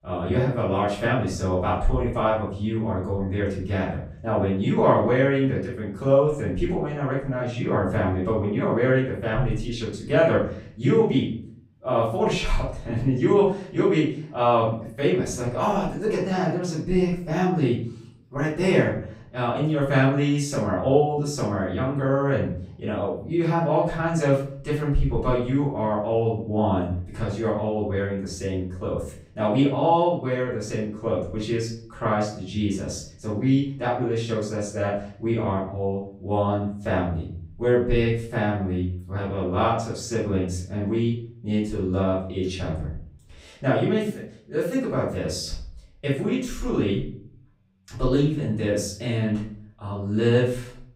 uh, you have a large family. So about twenty-five of you are going there together. Now, when you are wearing the different clothes, and people may not recognize you are a family, but when you are wearing the family T-shirt together, you'll be uh, photoshopped, and you'll you'll be um, famous. Like, oh, look at that! There's a big family right there. Uh, in your families some are old some are younger and you know you have all kinds of different people but you are all one because you are all wearing the same cloth now we all wear the same cloth which is christ jesus so we that really shows us that we are all one family we're a big family we have a lot of siblings and we need to love each other now you may th- think about this if we truly Believe in this and uh, live